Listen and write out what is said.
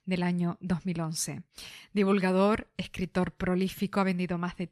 del año 2011. Divulgador, escritor prolífico, ha vendido más de